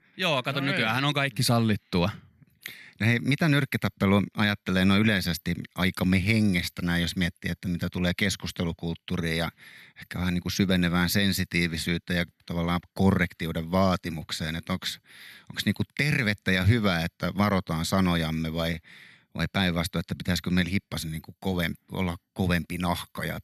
Joo, kato no nykyään, hän on kaikki sallittua. Hei, mitä nyrkkitappelu ajattelee no yleisesti aikamme hengestä, näin jos miettii, että mitä tulee keskustelukulttuuriin ja ehkä vähän niin syvenevään ja tavallaan korrektiuden vaatimukseen. Onko niin tervettä ja hyvää, että varotaan sanojamme vai, vai päinvastoin, että pitäisikö meillä hippasen niin olla kovempi nahka ja